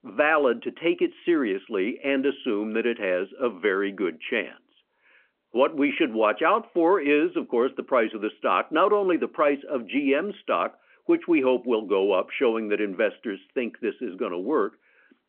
valid to take it seriously and assume that it has a very good chance. What we should watch out for is, of course, the price of the stock, not only the price of GM stock, which we hope will go up, showing that investors think this is going to work,